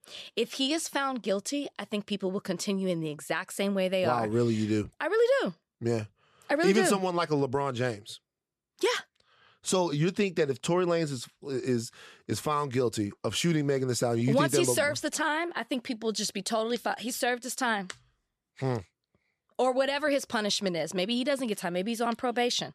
If he is found guilty, I think people will continue in the exact same way they wow, are. Oh, really? You do? I really do. Yeah, I really Even do. Even someone like a LeBron James. Yeah. So you think that if Tory Lanez is is is found guilty of shooting Megan Thee Stallion, once think that he LeBron- serves the time, I think people will just be totally fine. He served his time. Hmm or whatever his punishment is. Maybe he doesn't get time. Maybe he's on probation.